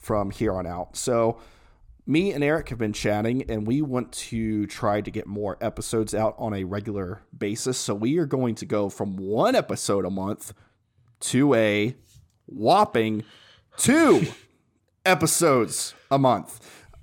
from here on out. So. Me and Eric have been chatting, and we want to try to get more episodes out on a regular basis. So, we are going to go from one episode a month to a whopping two episodes a month.